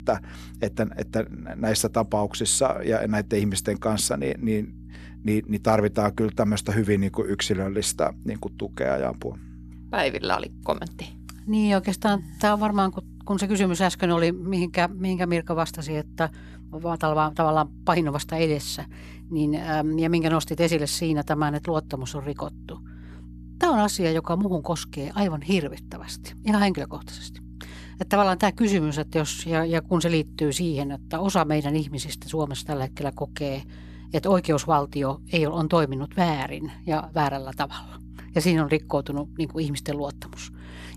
että että näissä tapauksissa ja näiden ihmisten kanssa, niin, niin, niin, niin tarvitaan kyllä tämmöistä hyvin niin kuin yksilöllistä niin kuin tukea ja apua. Päivillä oli kommentti. Niin oikeastaan tämä on varmaan, kun, kun se kysymys äsken oli, mihinkä, mihinkä Mirka vastasi, että vaan tavallaan painovasta edessä. Niin, ja minkä nostit esille siinä tämän, että luottamus on rikottu. Tämä on asia, joka muuhun koskee aivan hirvittävästi, ihan henkilökohtaisesti. Että tavallaan tämä kysymys, että jos, ja kun se liittyy siihen, että osa meidän ihmisistä Suomessa tällä hetkellä kokee, että oikeusvaltio ei ole on toiminut väärin ja väärällä tavalla. Ja siinä on rikkoutunut niin ihmisten luottamus.